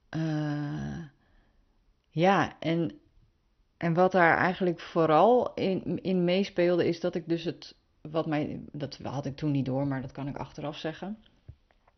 ja, en, en wat daar eigenlijk vooral in, in meespeelde, is dat ik dus het. Wat mij. Dat had ik toen niet door, maar dat kan ik achteraf zeggen